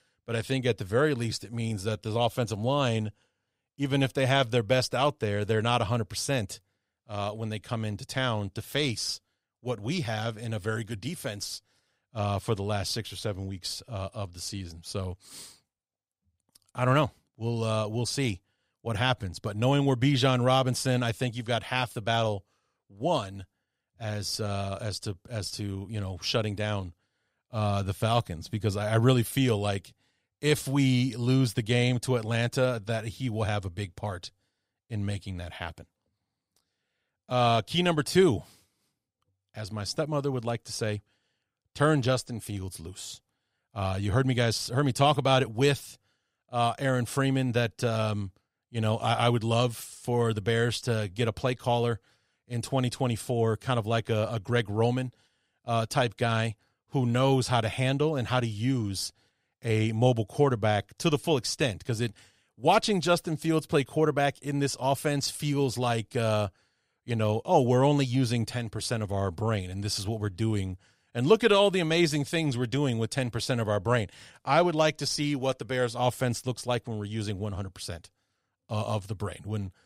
but I think at the very least, it means that this offensive line, even if they have their best out there, they're not 100%. Uh, when they come into town to face what we have in a very good defense uh, for the last six or seven weeks uh, of the season. So I don't know. We'll, uh, we'll see what happens. But knowing we're Bijan Robinson, I think you've got half the battle won as, uh, as, to, as to, you know, shutting down uh, the Falcons because I, I really feel like if we lose the game to Atlanta, that he will have a big part in making that happen. Uh, key number two, as my stepmother would like to say, turn Justin Fields loose. Uh, you heard me, guys. Heard me talk about it with uh, Aaron Freeman. That um, you know, I, I would love for the Bears to get a play caller in 2024, kind of like a, a Greg Roman uh, type guy who knows how to handle and how to use a mobile quarterback to the full extent. Because it watching Justin Fields play quarterback in this offense feels like. Uh, you know, oh, we're only using ten percent of our brain, and this is what we're doing. And look at all the amazing things we're doing with ten percent of our brain. I would like to see what the Bears' offense looks like when we're using one hundred percent of the brain. When